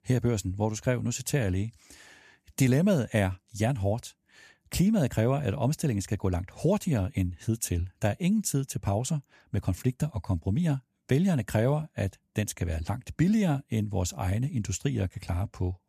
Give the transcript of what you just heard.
her i børsen, hvor du skrev, nu citerer jeg lige, Dilemmet er jernhårdt. Klimaet kræver, at omstillingen skal gå langt hurtigere end hidtil. Der er ingen tid til pauser med konflikter og kompromiser. Vælgerne kræver, at den skal være langt billigere, end vores egne industrier kan klare på